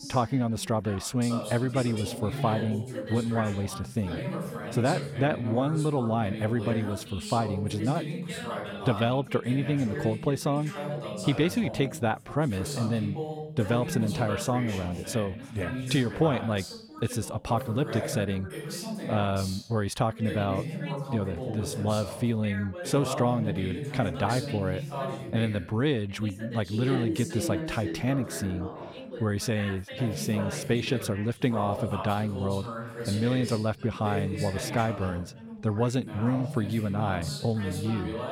talking on the strawberry swing everybody was for fighting wouldn't want to waste a thing so that that one little line everybody was for fighting which is not Developed or anything in the Coldplay song, he basically takes that premise and then develops an entire song around it. So, yeah, to your point, like it's this apocalyptic setting um, where he's talking about you know the, this love feeling so strong that he would kind of die for it. And in the bridge, we like literally get this like Titanic scene where he's saying he's saying spaceships are lifting off of a dying world and millions are left behind while the sky burns. There wasn't room for you and I, only you.